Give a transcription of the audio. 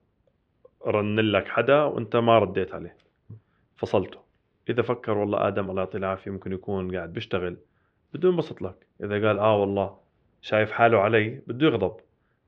لك حدا وانت ما رديت عليه. فصلته. إذا فكر والله آدم الله يعطيه العافية ممكن يكون قاعد بيشتغل بده ينبسط لك، إذا قال اه والله شايف حاله علي بده يغضب.